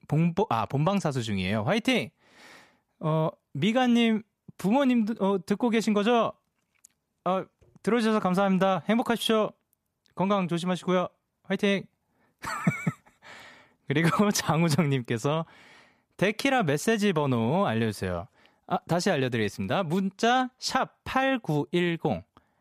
본방 아 본방 사수 중이에요. 화이팅. 어 미간님 부모님도 어, 듣고 계신 거죠? 어. 들어주셔서 감사합니다. 행복하십시오. 건강 조심하시고요. 화이팅! 그리고 장우정님께서 데키라 메시지 번호 알려주세요. 아, 다시 알려드리겠습니다. 문자 샵